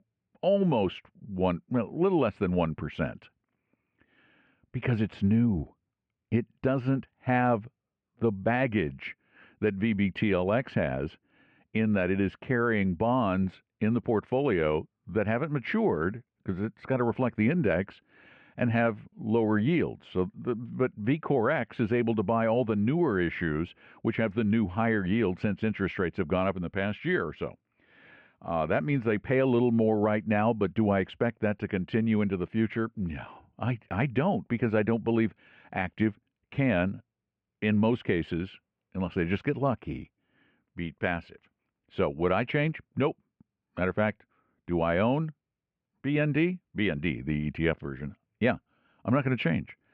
almost one, a little less than 1%, because it's new. It doesn't have the baggage that VBTLX has, in that it is carrying bonds in the portfolio that haven't matured because it's got to reflect the index. And have lower yields. So, the, But VCoreX is able to buy all the newer issues, which have the new higher yield since interest rates have gone up in the past year or so. Uh, that means they pay a little more right now, but do I expect that to continue into the future? No, I, I don't, because I don't believe active can, in most cases, unless they just get lucky, beat passive. So would I change? Nope. Matter of fact, do I own BND? BND, the ETF version. I'm not going to change.